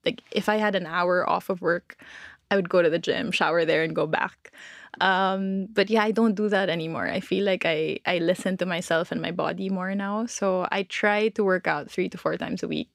Like if I had an hour off of work, I would go to the gym, shower there, and go back. Um, but yeah, I don't do that anymore. I feel like I, I listen to myself and my body more now. So I try to work out three to four times a